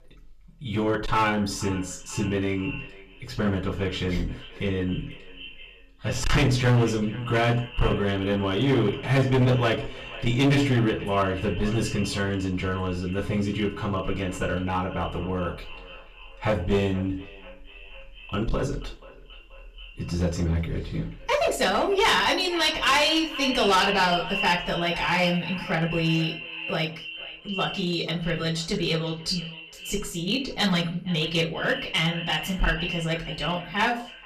your time since submitting experimental fiction in a science journalism grad program at nyu has been that like the industry writ large the business concerns in journalism the things that you have come up against that are not about the work have been unpleasant it, does that seem accurate to you so yeah i mean like i think a lot about the fact that like i am incredibly like lucky and privileged to be able to succeed and like make it work and that's in part because like i don't have